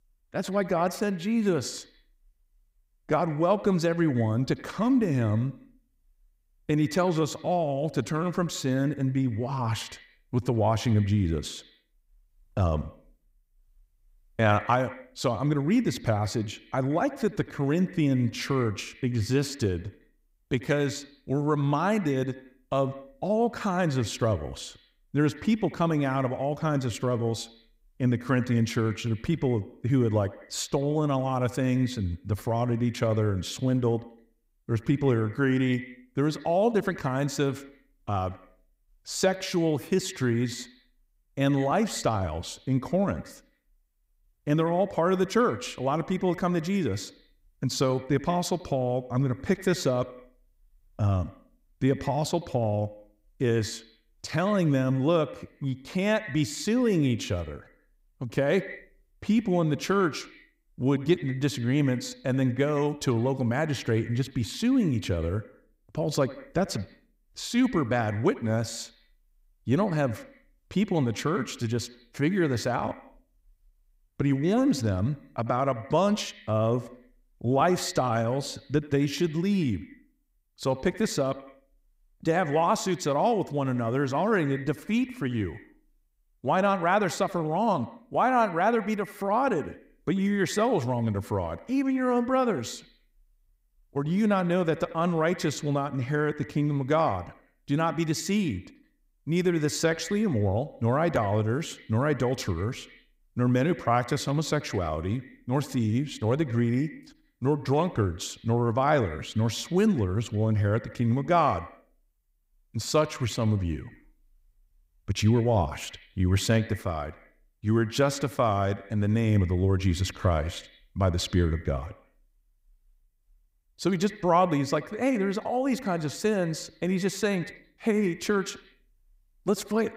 That's why God sent Jesus. God welcomes everyone to come to him and he tells us all to turn from sin and be washed with the washing of Jesus. Um and I so i'm going to read this passage i like that the corinthian church existed because we're reminded of all kinds of struggles there's people coming out of all kinds of struggles in the corinthian church there are people who had like stolen a lot of things and defrauded each other and swindled there's people who are greedy there's all different kinds of uh, sexual histories and lifestyles in corinth and they're all part of the church. A lot of people have come to Jesus. And so the Apostle Paul, I'm going to pick this up. Um, the Apostle Paul is telling them, look, you can't be suing each other. Okay. People in the church would get into disagreements and then go to a local magistrate and just be suing each other. Paul's like, that's a super bad witness. You don't have people in the church to just figure this out but he warns them about a bunch of lifestyles that they should leave so i'll pick this up. to have lawsuits at all with one another is already a defeat for you why not rather suffer wrong why not rather be defrauded but you yourselves wrong and defraud even your own brothers. or do you not know that the unrighteous will not inherit the kingdom of god do not be deceived neither the sexually immoral nor idolaters nor adulterers. Nor men who practice homosexuality, nor thieves, nor the greedy, nor drunkards, nor revilers, nor swindlers will inherit the kingdom of God. And such were some of you. But you were washed, you were sanctified, you were justified in the name of the Lord Jesus Christ by the Spirit of God. So he just broadly is like, hey, there's all these kinds of sins. And he's just saying, hey, church, let's fight